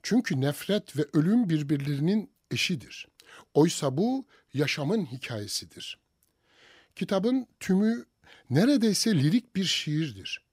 Çünkü nefret ve ölüm birbirlerinin eşidir. Oysa bu yaşamın hikayesidir. Kitabın tümü neredeyse lirik bir şiirdir.